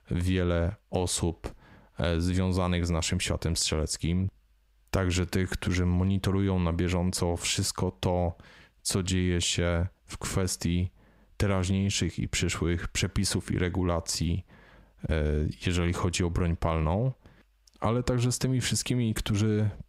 wiele osób związanych z naszym światem strzeleckim także tych, którzy monitorują na bieżąco wszystko to, co dzieje się w kwestii teraźniejszych i przyszłych przepisów i regulacji, jeżeli chodzi o broń palną. Ale także z tymi wszystkimi, którzy